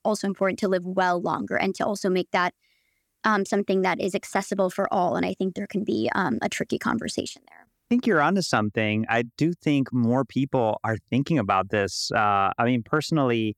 also important to live well longer, and to also make that um, something that is accessible for all. And I think there can be um, a tricky conversation there. Think you're onto something. I do think more people are thinking about this. Uh I mean, personally,